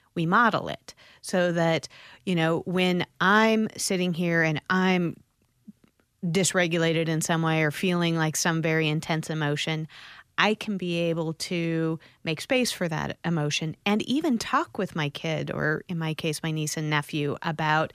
We model it so that, you know, when I'm sitting here and I'm dysregulated in some way or feeling like some very intense emotion, I can be able to make space for that emotion and even talk with my kid or, in my case, my niece and nephew about.